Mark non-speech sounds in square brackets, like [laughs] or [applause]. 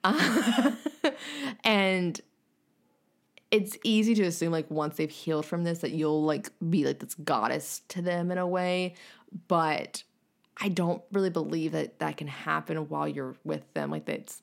[laughs] and it's easy to assume, like, once they've healed from this, that you'll, like, be like this goddess to them in a way, but i don't really believe that that can happen while you're with them like it's,